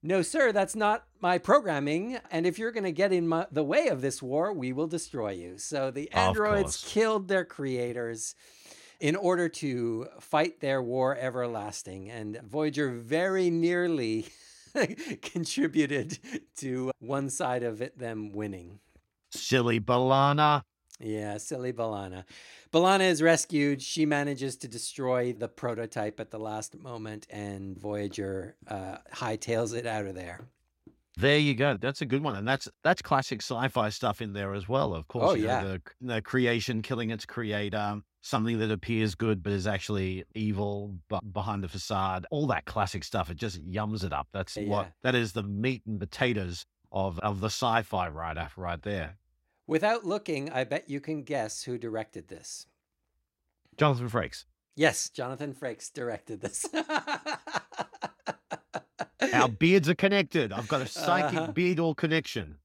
no sir that's not my programming and if you're going to get in my, the way of this war we will destroy you so the androids oh, killed their creators in order to fight their war everlasting and voyager very nearly contributed to one side of it them winning. Silly Balana. Yeah, Silly Balana. Balana is rescued, she manages to destroy the prototype at the last moment and Voyager uh hightails it out of there. There you go. That's a good one. And that's that's classic sci-fi stuff in there as well. Of course, oh, yeah. the, the creation killing its creator. Something that appears good but is actually evil b- behind the facade, all that classic stuff, it just yums it up. That's what yeah. that is the meat and potatoes of, of the sci fi writer right there. Without looking, I bet you can guess who directed this Jonathan Frakes. Yes, Jonathan Frakes directed this. Our beards are connected. I've got a psychic uh-huh. beard all connection.